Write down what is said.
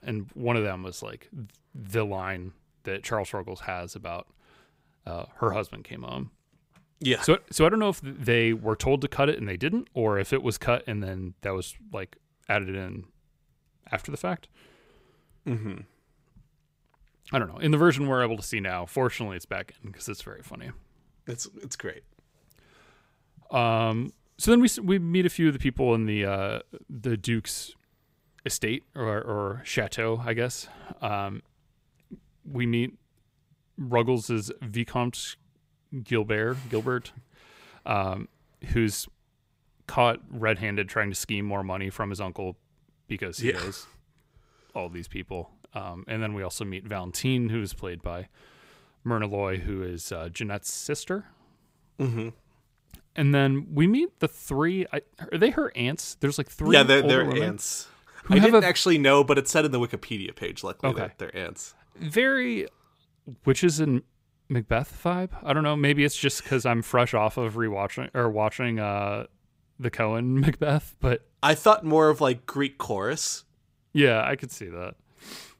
and one of them was like th- the line that Charles Ruggles has about uh, her husband came home. Yeah. So so I don't know if they were told to cut it and they didn't, or if it was cut and then that was like added in after the fact. Hmm. I don't know. In the version we're able to see now, fortunately, it's back in because it's very funny. It's it's great. Um so then we we meet a few of the people in the uh the Duke's estate or, or chateau, I guess. Um we meet Ruggles' Vicomte Gilbert, Gilbert, um, who's caught red handed trying to scheme more money from his uncle because he knows yeah. all these people. Um and then we also meet Valentine, who's played by Myrna Loy, who is uh Jeanette's sister. Mm-hmm and then we meet the three are they her ants there's like three yeah they're, they're ants i didn't a... actually know but it said in the wikipedia page like okay. they're, they're ants very which is in macbeth vibe. i don't know maybe it's just because i'm fresh off of rewatching or watching uh, the cohen macbeth but i thought more of like greek chorus yeah i could see that